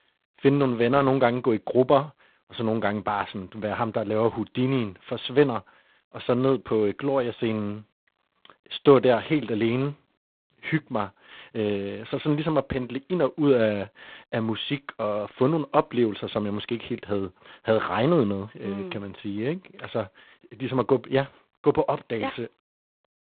finde nogle venner, nogle gange gå i grupper, og så nogle gange bare sådan være ham, der laver houdinien, forsvinder, og så ned på gloria-scenen, stå der helt alene hygge mig. Så sådan ligesom at pendle ind og ud af, af musik og få nogle oplevelser, som jeg måske ikke helt havde, havde regnet med, mm. kan man sige. Ikke? Altså, ligesom at gå, ja, gå på opdagelse. Ja.